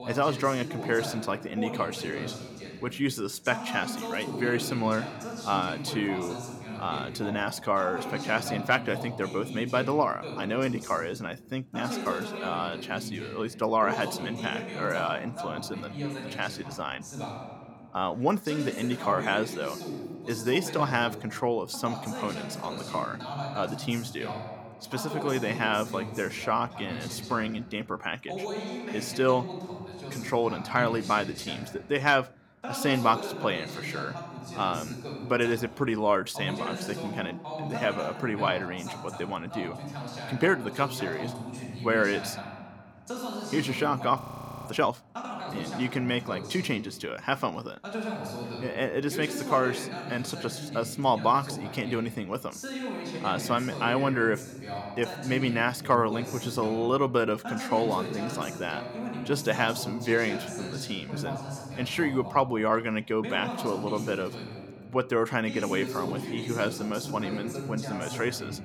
as i was drawing a comparison to like the indycar series which uses a spec chassis right very similar uh, to uh, to the NASCAR spec chassis. In fact, I think they're both made by Delara. I know IndyCar is, and I think NASCAR's uh, chassis, at least Delara, had some impact or uh, influence in the, the, the chassis design. Uh, one thing that IndyCar has, though, is they still have control of some components on the car. Uh, the teams do. Specifically, they have like their shock and, and spring and damper package is still controlled entirely by the teams. They have a sandbox to play in for sure. Um, but it is a pretty large sandbox. They can kind of they have a pretty wide range of what they want to do, compared to the Cup series, where it's here's your shock off the shelf, and you can make like two changes to it. Have fun with it. It, it just makes the cars and such a, a small box that you can't do anything with them. Uh, so I'm I wonder if if maybe NASCAR or link, which is a little bit of control on things like that, just to have some variance within the teams and. And sure, you probably are going to go back to a little bit of what they were trying to get away from with "he who has the most money wins the most races."